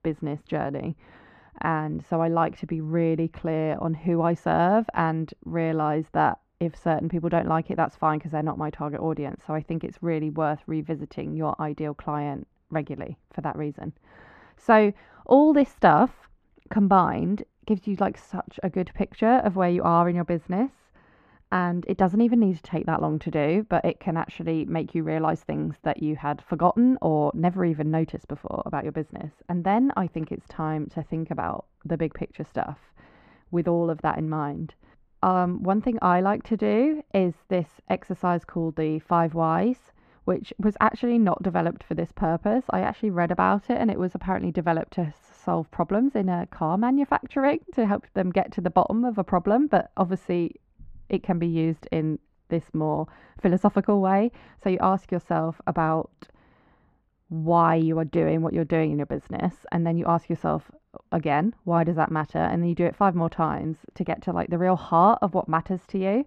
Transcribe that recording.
business journey. And so I like to be really clear on who I serve and realize that if certain people don't like it, that's fine because they're not my target audience. So I think it's really worth revisiting your ideal client regularly for that reason. So all this stuff combined gives you like such a good picture of where you are in your business and it doesn't even need to take that long to do but it can actually make you realize things that you had forgotten or never even noticed before about your business and then i think it's time to think about the big picture stuff with all of that in mind um, one thing i like to do is this exercise called the five why's which was actually not developed for this purpose i actually read about it and it was apparently developed to solve problems in a car manufacturing to help them get to the bottom of a problem but obviously it can be used in this more philosophical way so you ask yourself about why you are doing what you're doing in your business and then you ask yourself again why does that matter and then you do it five more times to get to like the real heart of what matters to you